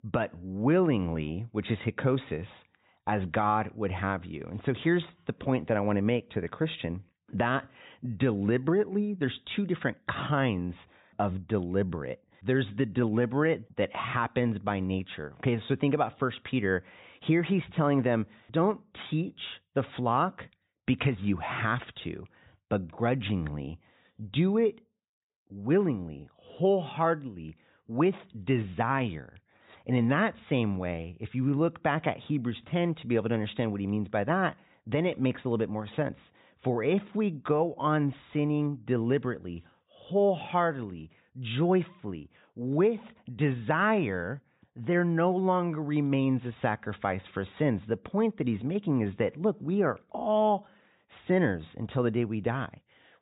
but willingly, which is hikosis, as God would have you. And so here's the point that I want to make to the Christian that deliberately, there's two different kinds of deliberate. There's the deliberate that happens by nature. Okay. So think about 1 Peter. Here he's telling them, don't teach the flock because you have to, but grudgingly do it willingly, wholeheartedly, with desire. And in that same way, if you look back at Hebrews 10 to be able to understand what he means by that, then it makes a little bit more sense. For if we go on sinning deliberately, wholeheartedly, joyfully, with desire, there no longer remains a sacrifice for sins. The point that he's making is that, look, we are all sinners until the day we die.